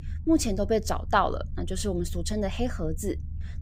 ，目前都被找到了，那就是我们俗称的“黑盒子”